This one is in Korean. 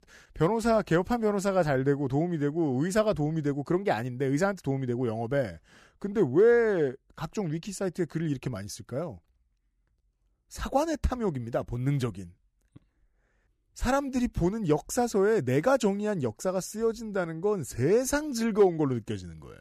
변호사, 개업한 변호사가 잘 되고 도움이 되고 의사가 도움이 되고 그런 게 아닌데 의사한테 도움이 되고 영업에. 근데 왜 각종 위키 사이트에 글을 이렇게 많이 쓸까요? 사관의 탐욕입니다. 본능적인. 사람들이 보는 역사서에 내가 정의한 역사가 쓰여진다는 건 세상 즐거운 걸로 느껴지는